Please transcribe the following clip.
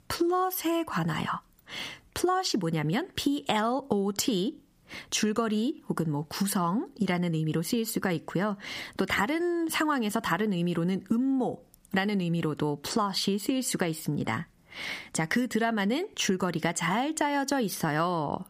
플럿에 관하여 플럿이 뭐냐면 plot 줄거리 혹은 뭐 구성이라는 의미로 쓰일 수가 있고요 또 다른 상황에서 다른 의미로는 음모라는 의미로도 플럿이 쓰일 수가 있습니다. 자, 그 드라마는 줄거리가 잘 짜여져 있어요.